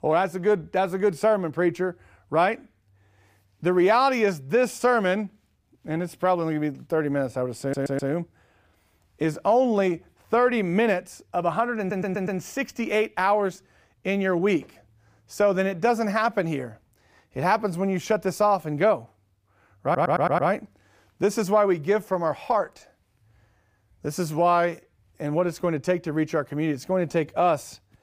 or that's a good, that's a good sermon, preacher, right? The reality is, this sermon, and it's probably going to be 30 minutes, I would assume, is only 30 minutes of 168 hours in your week. So then it doesn't happen here. It happens when you shut this off and go, right? This is why we give from our heart. This is why. And what it's going to take to reach our community. It's going to take us